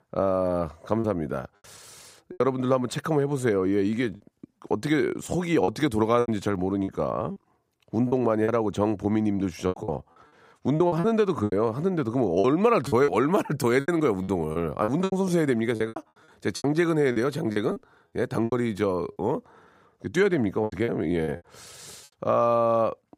아~ 감사합니다. 여러분들도 한번 체크 한번 해보세요. 예, 이게 어떻게 속이 어떻게 돌아가는지 잘 모르니까 운동 많이 하라고 정 보미님도 주셨고 운동 하는데도 그래요. 하는데도 그럼 얼마나 더해 얼마나 더 해야 되는 거야 운동을? 아 운동 선수 해야 됩니까? 제가 제 장제근 해야 돼요? 장제근? 예, 단거리 저 어? 뛰어야 됩니까? 어떻게? 예, 아